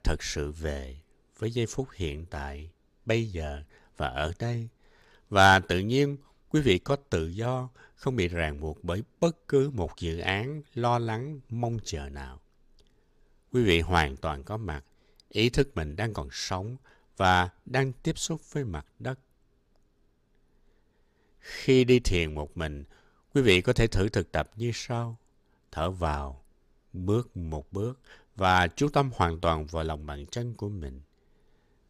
thật sự về với giây phút hiện tại, bây giờ và ở đây. Và tự nhiên Quý vị có tự do, không bị ràng buộc bởi bất cứ một dự án lo lắng, mong chờ nào. Quý vị hoàn toàn có mặt, ý thức mình đang còn sống và đang tiếp xúc với mặt đất. Khi đi thiền một mình, quý vị có thể thử thực tập như sau. Thở vào, bước một bước và chú tâm hoàn toàn vào lòng bàn chân của mình.